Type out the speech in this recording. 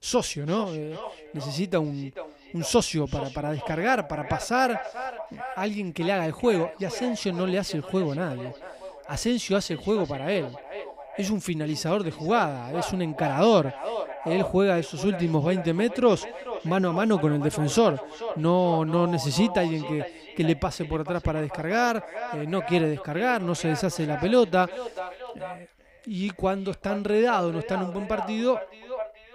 socio, ¿no? Eh, necesita un, un socio para, para descargar, para pasar, alguien que le haga el juego. Y Asensio no le hace el juego a nadie. Asensio hace el juego para él. Es un finalizador de jugada, es un encarador. Él juega esos últimos 20 metros mano a mano con el defensor. No, no necesita a alguien que, que le pase por atrás para descargar. Eh, no quiere descargar. No se deshace de la pelota. Eh, y cuando está enredado, no está en un buen partido.